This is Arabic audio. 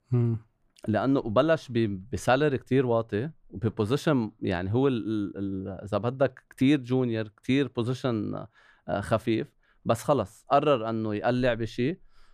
لانه وبلش بسالري كثير واطي ببوزيشن يعني هو اذا بدك كثير جونيور كثير بوزيشن خفيف بس خلص قرر انه يقلع بشيء